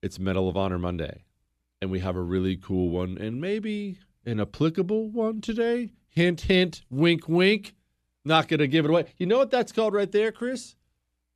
it's Medal of Honor Monday. And we have a really cool one and maybe an applicable one today. Hint, hint, wink, wink. Not gonna give it away. You know what that's called right there, Chris?